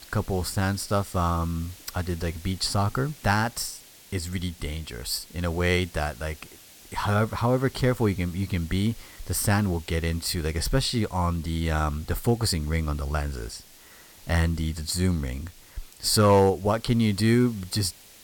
a couple of sand stuff. Um I did like beach soccer. That is really dangerous in a way that like however however careful you can you can be, the sand will get into like especially on the um the focusing ring on the lenses and the, the zoom ring. So what can you do? Just